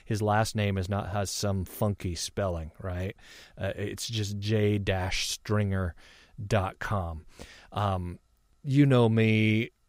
his last name is not has some funky spelling right uh, it's just j-stringer dot com um, you know me